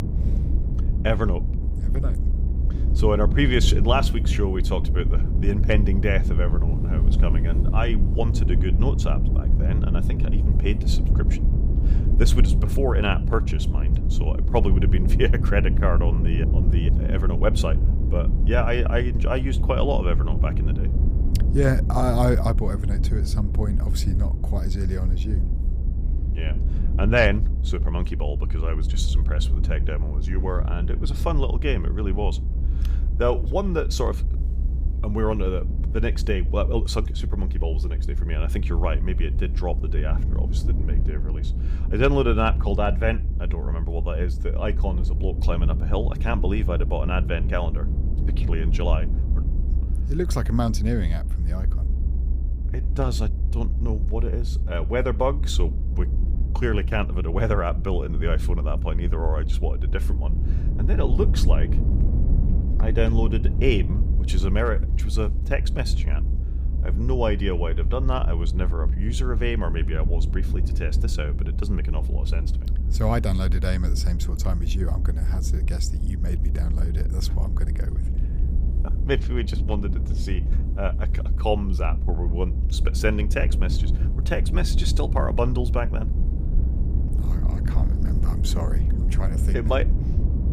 Evernote. Evernote. So in our previous, in last week's show, we talked about the, the impending death of Evernote and how it was coming. And I wanted a good notes app back then, and I think I even paid the subscription. This was before an app purchase, mind, so it probably would have been via credit card on the on the Evernote website. But yeah, I I, I used quite a lot of Evernote back in the day. Yeah, I, I, I bought Evernote 2 at some point, obviously not quite as early on as you. Yeah, and then Super Monkey Ball, because I was just as impressed with the tech demo as you were, and it was a fun little game, it really was. Now, one that sort of, and we're on to the, the next day, well, Super Monkey Ball was the next day for me, and I think you're right, maybe it did drop the day after, obviously didn't make day of release. I downloaded an app called Advent, I don't remember what that is, the icon is a bloke climbing up a hill, I can't believe I'd have bought an Advent calendar, particularly in July, or it looks like a mountaineering app from the icon. It does. I don't know what it is. Uh, Weatherbug. So we clearly can't have had a weather app built into the iPhone at that point either, or I just wanted a different one. And then it looks like I downloaded AIM, which is a meri- which was a text messaging app. I have no idea why I'd have done that. I was never a user of AIM, or maybe I was briefly to test this out, but it doesn't make an awful lot of sense to me. So I downloaded AIM at the same sort of time as you. I'm going to hazard to guess that you made me download it. That's what I'm going to go with. Maybe we just wanted it to see a comms app where we weren't sending text messages. Were text messages still part of bundles back then? Oh, I can't remember. I'm sorry. I'm trying to think. It now. might.